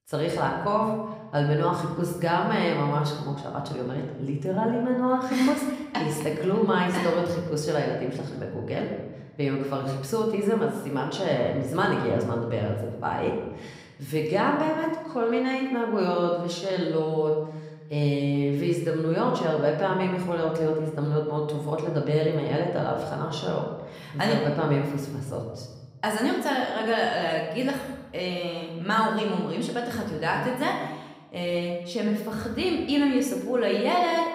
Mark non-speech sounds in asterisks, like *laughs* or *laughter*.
צריך לעקוב על מנוע חיפוש גם ממש כמו שהבת שלי אומרת ליטרלי מנוע חיפוש *laughs* תסתכלו *laughs* מה ההיסטוריות *laughs* חיפוש של הילדים שלכם בגוגל. ואם הם כבר חיפשו אוטיזם, אז סימן שמזמן הגיע הזמן לדבר על זה בבית. וגם באמת כל מיני התנהגויות ושאלות, אה, והזדמנויות שהרבה פעמים יכולות להיות, להיות הזדמנויות מאוד טובות לדבר עם הילד על ההבחנה שלו, אני, וזה הרבה פעמים מפוספסות. אז אני רוצה רגע להגיד לך אה, מה ההורים אומרים, שבטח את יודעת mm-hmm. את זה, אה, שהם מפחדים אם הם יספרו לילד,